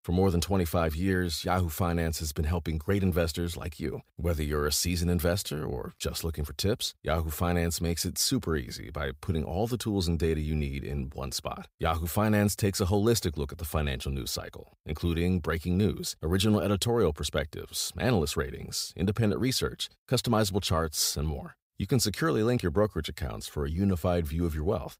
For more than 25 years, Yahoo Finance has been helping great investors like you. Whether you're a seasoned investor or just looking for tips, Yahoo Finance makes it super easy by putting all the tools and data you need in one spot. Yahoo Finance takes a holistic look at the financial news cycle, including breaking news, original editorial perspectives, analyst ratings, independent research, customizable charts, and more. You can securely link your brokerage accounts for a unified view of your wealth,